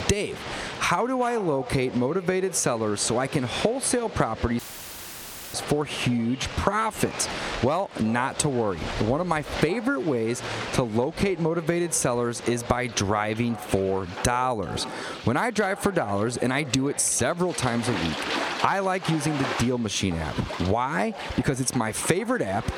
Dave, how do I locate motivated sellers so I can wholesale properties for huge profits? Well, not to worry. One of my favorite ways to locate motivated sellers is by driving for dollars. When I drive for dollars and I do it several times a week, I like using the Deal Machine app. Why? Because it's my favorite app